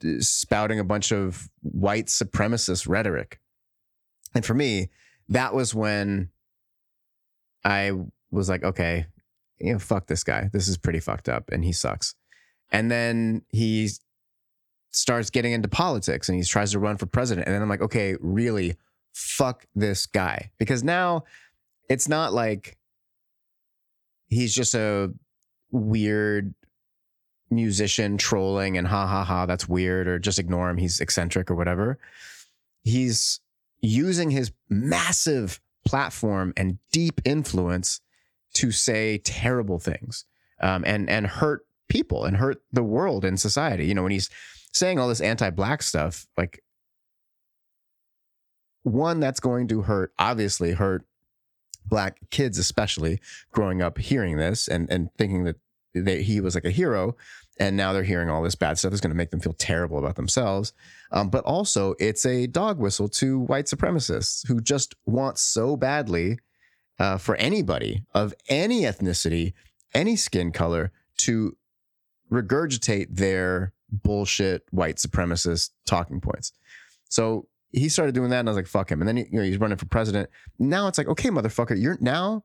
spouting a bunch of white supremacist rhetoric and for me that was when I was like, okay, you know, fuck this guy. This is pretty fucked up and he sucks. And then he starts getting into politics and he tries to run for president. And then I'm like, okay, really, fuck this guy. Because now it's not like he's just a weird musician trolling and ha ha ha, that's weird, or just ignore him. He's eccentric or whatever. He's using his massive platform and deep influence to say terrible things um, and, and hurt people and hurt the world and society. You know, when he's saying all this anti-black stuff, like one that's going to hurt, obviously hurt black kids, especially growing up hearing this and, and thinking that, they, that he was like a hero and now they're hearing all this bad stuff is gonna make them feel terrible about themselves. Um, but also it's a dog whistle to white supremacists who just want so badly uh, for anybody of any ethnicity any skin color to regurgitate their bullshit white supremacist talking points so he started doing that and i was like fuck him and then he, you know, he's running for president now it's like okay motherfucker you're now